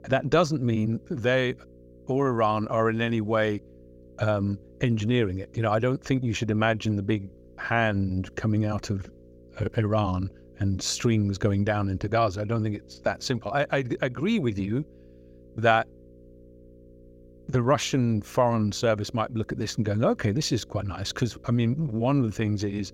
That doesn't mean they or Iran are in any way um, engineering it. You know, I don't think you should imagine the big hand coming out of Iran and strings going down into Gaza. I don't think it's that simple. I, I agree with you that. The Russian Foreign Service might look at this and go, okay, this is quite nice. Because, I mean, one of the things is,